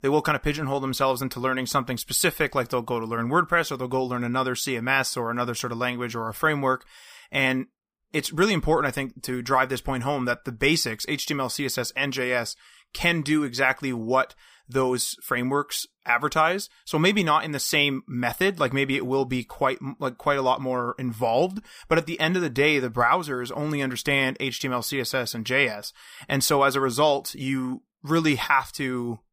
they will kind of pigeonhole themselves into learning something specific like they'll go to learn wordpress or they'll go learn another cms or another sort of language or a framework and it's really important I think to drive this point home that the basics HTML CSS and JS can do exactly what those frameworks advertise. So maybe not in the same method, like maybe it will be quite like quite a lot more involved, but at the end of the day the browsers only understand HTML CSS and JS. And so as a result, you really have to